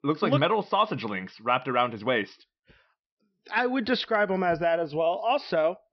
Looks like metal sausage links wrapped around his waist. I would describe him as that as well. Also,